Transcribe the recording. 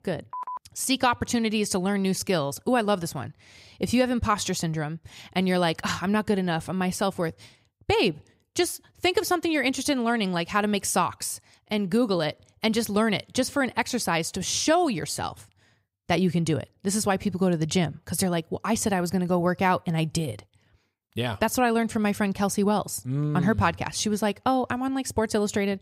good seek opportunities to learn new skills ooh i love this one if you have imposter syndrome and you're like oh, i'm not good enough i'm my self worth babe just think of something you're interested in learning like how to make socks and google it and just learn it just for an exercise to show yourself that you can do it. This is why people go to the gym because they're like, well, I said I was going to go work out and I did. Yeah. That's what I learned from my friend Kelsey Wells mm. on her podcast. She was like, oh, I'm on like Sports Illustrated.